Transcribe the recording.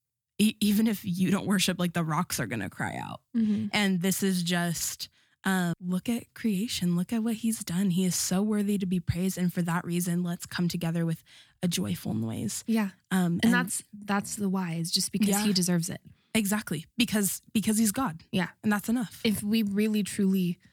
even if you don't worship like the rocks are going to cry out mm-hmm. and this is just um uh, look at creation look at what he's done he is so worthy to be praised and for that reason let's come together with a joyful noise yeah um and, and that's that's the why is just because yeah, he deserves it exactly because because he's god yeah and that's enough if we really truly